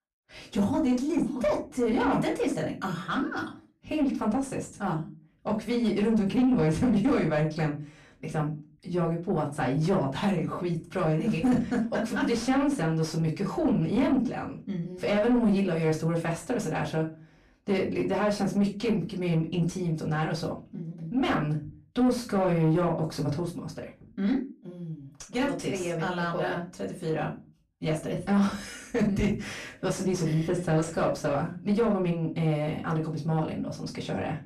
Ja, det är ett litet, ja. en liten tillställning? Aha! Helt fantastiskt! Ja. Och vi runt omkring, vi har ju verkligen liksom, jagat på. att så här, Ja, det här är en skitbra idé! och det känns ändå så mycket hon egentligen. Mm. För även om hon gillar att göra stora fester och sådär, så, där, så det, det här känns mycket, mycket mer intimt och nära och så. Mm. Men då ska ju jag också vara toastmaster. Mm. Mm. Grattis, alla andra 34! Ja, yes, yes. det. det, det är så litet sällskap. Det är jag och min eh, andrekompis Malin då, som ska köra. det.